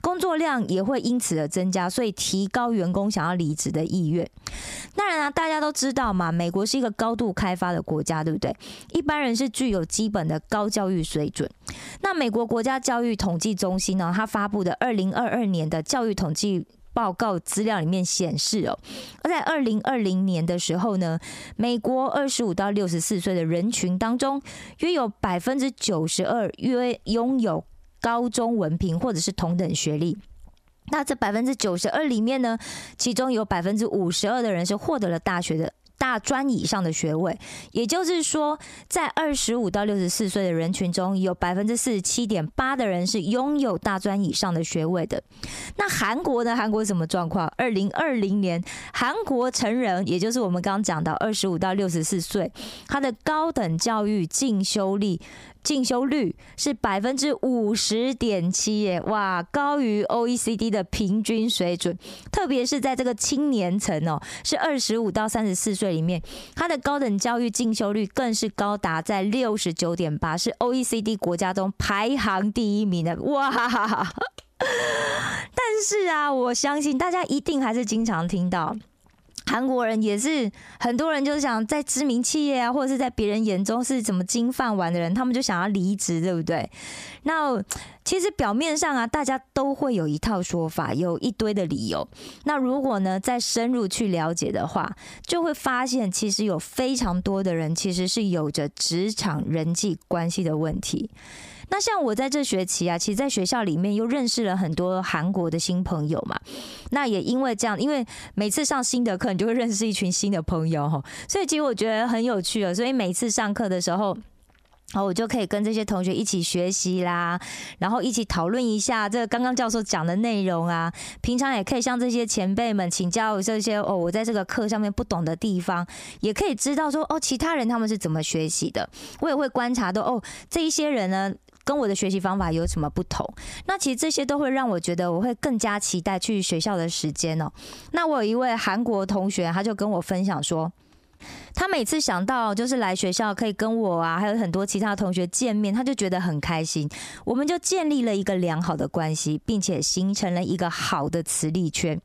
工作量也会因此而增加，所以提高员工想要离职的意愿。当然啦、啊，大家都知道嘛，美国是一个高度开发的国家，对不对？一般人是具有基本的高教育水准。那美国国家教育统计中心呢，它发布的二零二二年的教育统计报告资料里面显示哦，而在二零二零年的时候呢，美国二十五到六十四岁的人群当中，约有百分之九十二约拥有高中文凭或者是同等学历。那这百分之九十二里面呢，其中有百分之五十二的人是获得了大学的大专以上的学位，也就是说，在二十五到六十四岁的人群中，有百分之四十七点八的人是拥有大专以上的学位的。那韩国呢？韩国什么状况？二零二零年韩国成人，也就是我们刚刚讲到二十五到六十四岁，他的高等教育进修率进修率。是百分之五十点七耶，哇，高于 OECD 的平均水准，特别是在这个青年层哦，是二十五到三十四岁里面，他的高等教育进修率更是高达在六十九点八，是 OECD 国家中排行第一名的哇！但是啊，我相信大家一定还是经常听到。韩国人也是很多人，就是想在知名企业啊，或者是在别人眼中是怎么金饭碗的人，他们就想要离职，对不对？那其实表面上啊，大家都会有一套说法，有一堆的理由。那如果呢，再深入去了解的话，就会发现其实有非常多的人其实是有着职场人际关系的问题。那像我在这学期啊，其实在学校里面又认识了很多韩国的新朋友嘛。那也因为这样，因为每次上新的课，你就会认识一群新的朋友所以其实我觉得很有趣啊。所以每次上课的时候，哦，我就可以跟这些同学一起学习啦，然后一起讨论一下这个刚刚教授讲的内容啊。平常也可以向这些前辈们请教这些哦，我在这个课上面不懂的地方，也可以知道说哦，其他人他们是怎么学习的。我也会观察到哦，这一些人呢。跟我的学习方法有什么不同？那其实这些都会让我觉得我会更加期待去学校的时间哦。那我有一位韩国同学，他就跟我分享说，他每次想到就是来学校可以跟我啊，还有很多其他同学见面，他就觉得很开心。我们就建立了一个良好的关系，并且形成了一个好的磁力圈